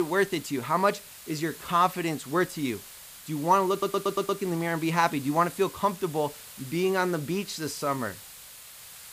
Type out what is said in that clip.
worth it to you? How much is your confidence worth to you? Do you want to look in the mirror and be happy? Do you want to feel comfortable being on the beach this summer?